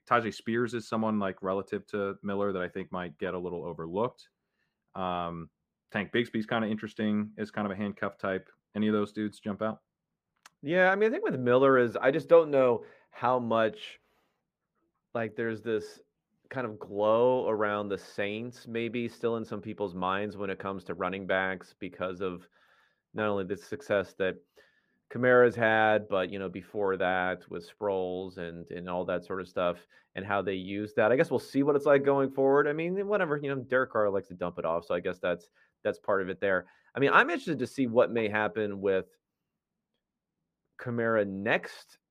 Tajay Spears is someone like relative to Miller that I think might get a little overlooked. Um, Tank Bigsby's kind of interesting; is kind of a handcuff type. Any of those dudes jump out? Yeah, I mean, I think with Miller is I just don't know how much like there's this kind of glow around the Saints, maybe still in some people's minds when it comes to running backs because of not only the success that Kamara's had, but you know, before that with Sproles and and all that sort of stuff and how they use that. I guess we'll see what it's like going forward. I mean, whatever, you know, Derek Carr likes to dump it off. So I guess that's that's part of it there. I mean, I'm interested to see what may happen with Kamara next